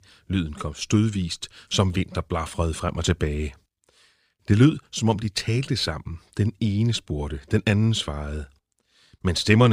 Lyden kom stødvist, som vinter frem og tilbage. Det lød, som om de talte sammen. Den ene spurgte, den anden svarede. Men